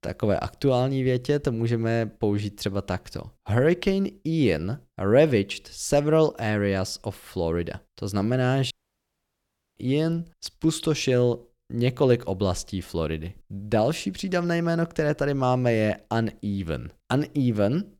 takové aktuální větě, to můžeme použít třeba takto. Hurricane Ian ravaged several areas of Florida. To znamená, že Ian spustošil několik oblastí Floridy. Další přídavné jméno, které tady máme, je uneven. Uneven,